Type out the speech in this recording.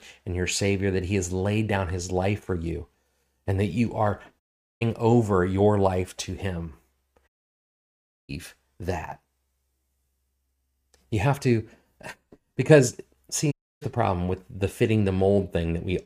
and your Savior, that he has laid down his life for you, and that you are turning over your life to him. believe that. You have to, because see, here's the problem with the fitting the mold thing that we